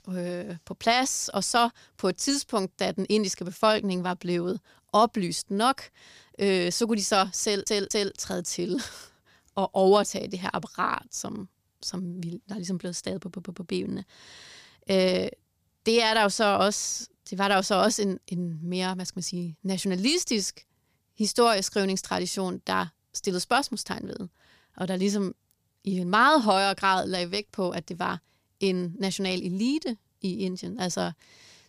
øh, på plads. Og så på et tidspunkt, da den indiske befolkning var blevet oplyst nok, øh, så kunne de så selv træde til og overtage det her apparat, som, som vi, der er ligesom blevet stadig på benene. Øh, det er der så også, det var der jo så også en, en, mere, hvad skal man sige, nationalistisk historieskrivningstradition, der stillet spørgsmålstegn ved, og der ligesom i en meget højere grad lagde vægt på, at det var en national elite i Indien, altså